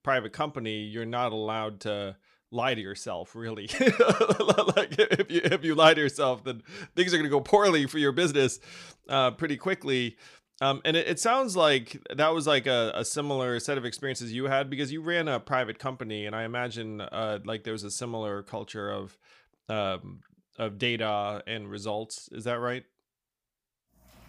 private company, you're not allowed to lie to yourself, really. like if, you, if you lie to yourself, then things are going to go poorly for your business uh, pretty quickly. Um, and it, it sounds like that was like a, a similar set of experiences you had because you ran a private company and I imagine uh, like there was a similar culture of, um, of data and results. Is that right?